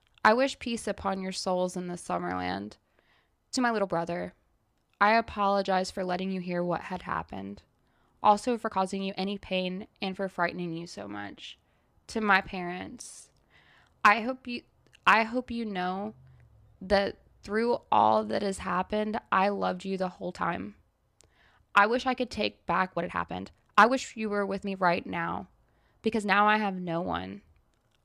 I wish peace upon your souls in the Summerland. To my little brother, I apologize for letting you hear what had happened. Also for causing you any pain and for frightening you so much to my parents. I hope you I hope you know that through all that has happened I loved you the whole time. I wish I could take back what had happened. I wish you were with me right now because now I have no one.